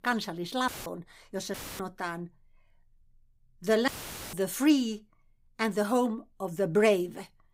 kansallislaulun, jossa sanotaan The Land the Free and the Home of the Brave,